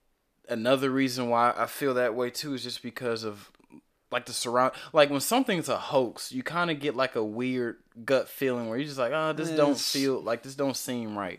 another reason why i feel that way too is just because of like the surround like when something's a hoax you kind of get like a weird gut feeling where you're just like oh this yeah, don't this feel like this don't seem